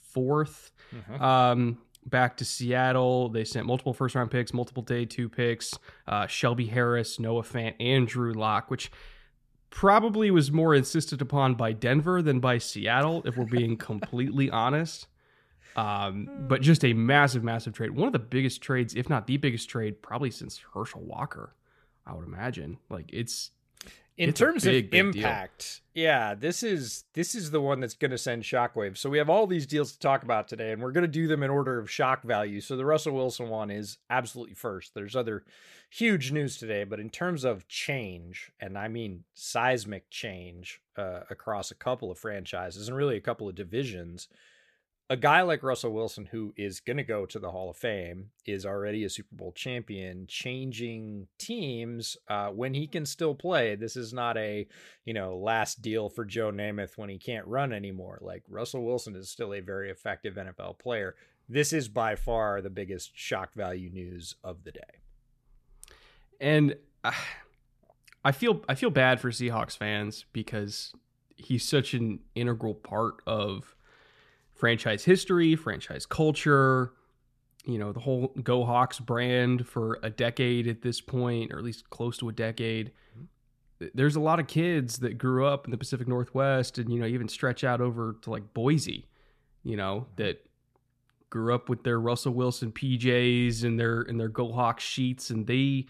fourth. Mm-hmm. Um, Back to Seattle. They sent multiple first round picks, multiple day two picks, uh Shelby Harris, Noah Fant, Andrew Locke, which probably was more insisted upon by Denver than by Seattle, if we're being completely honest. Um, but just a massive, massive trade. One of the biggest trades, if not the biggest trade, probably since Herschel Walker, I would imagine. Like it's in it's terms big, of big impact deal. yeah this is this is the one that's going to send shockwaves so we have all these deals to talk about today and we're going to do them in order of shock value so the russell wilson one is absolutely first there's other huge news today but in terms of change and i mean seismic change uh, across a couple of franchises and really a couple of divisions a guy like Russell Wilson, who is going to go to the Hall of Fame, is already a Super Bowl champion. Changing teams uh, when he can still play—this is not a, you know, last deal for Joe Namath when he can't run anymore. Like Russell Wilson is still a very effective NFL player. This is by far the biggest shock value news of the day. And I, I feel I feel bad for Seahawks fans because he's such an integral part of. Franchise history, franchise culture, you know, the whole Go Hawks brand for a decade at this point, or at least close to a decade. There's a lot of kids that grew up in the Pacific Northwest and, you know, even stretch out over to like Boise, you know, that grew up with their Russell Wilson PJs and their, and their Go Hawks sheets. And they,